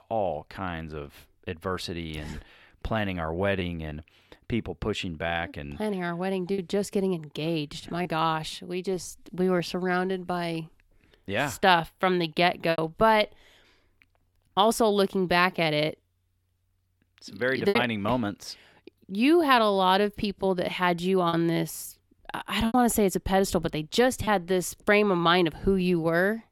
all kinds of adversity and planning our wedding and people pushing back and planning our wedding dude just getting engaged my gosh we just we were surrounded by yeah stuff from the get-go but also looking back at it some very defining there, moments you had a lot of people that had you on this i don't want to say it's a pedestal but they just had this frame of mind of who you were